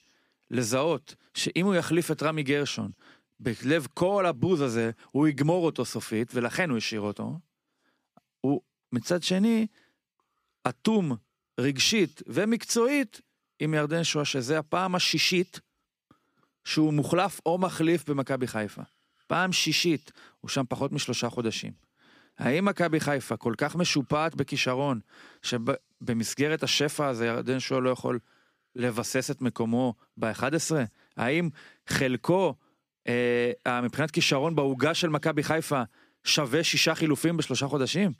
לזהות שאם הוא יחליף את רמי גרשון בלב כל הבוז הזה, הוא יגמור אותו סופית, ולכן הוא השאיר אותו, הוא מצד שני אטום רגשית ומקצועית עם ירדן שואה, שזה הפעם השישית שהוא מוחלף או מחליף במכבי חיפה. פעם שישית, הוא שם פחות משלושה חודשים. האם מכבי חיפה כל כך משופעת בכישרון, שבמסגרת השפע הזה ירדן שול לא יכול לבסס את מקומו ב-11? האם חלקו, אה, מבחינת כישרון בעוגה של מכבי חיפה, שווה שישה חילופים בשלושה חודשים?